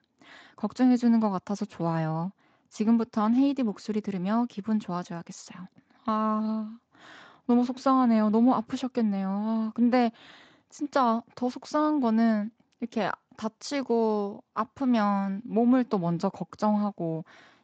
걱정해주는 것 같아서 좋아요. 지금부터는 헤이디 목소리 들으며 기분 좋아져야겠어요. 아... 너무 속상하네요. 너무 아프셨겠네요. 아, 근데 진짜 더 속상한 거는 이렇게 다치고 아프면 몸을 또 먼저 걱정하고